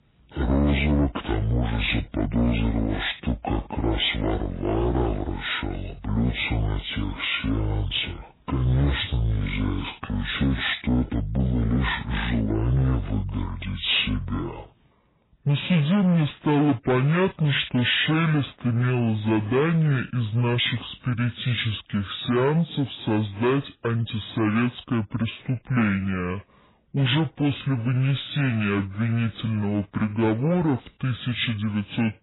Розова к тому же заподозрила, что как раз Варвара вращала блюдца на тех сеансах. Конечно, нельзя исключать, что это было лишь желание выгородить себя». На суде мне стало понятно, что Шелест имела задание из наших спиритических сеансов создать антисоветское преступление. Уже после вынесения обвинительного приговора в